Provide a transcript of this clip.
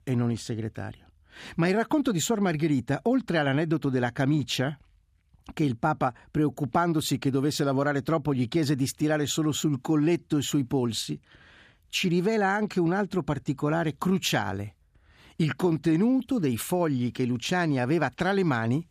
e non il segretario. Ma il racconto di suor Margherita, oltre all'aneddoto della camicia. Che il Papa, preoccupandosi che dovesse lavorare troppo, gli chiese di stirare solo sul colletto e sui polsi, ci rivela anche un altro particolare cruciale: il contenuto dei fogli che Luciani aveva tra le mani